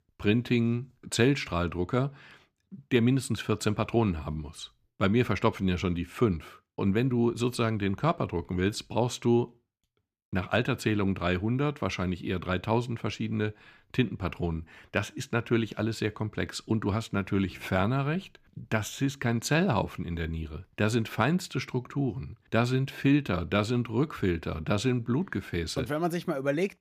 printing Zellstrahldrucker der mindestens 14 Patronen haben muss. Bei mir verstopfen ja schon die 5 und wenn du sozusagen den Körper drucken willst, brauchst du nach Alterzählung 300, wahrscheinlich eher 3000 verschiedene Tintenpatronen. Das ist natürlich alles sehr komplex. Und du hast natürlich ferner recht, das ist kein Zellhaufen in der Niere. Da sind feinste Strukturen, da sind Filter, da sind Rückfilter, da sind Blutgefäße. Und wenn man sich mal überlegt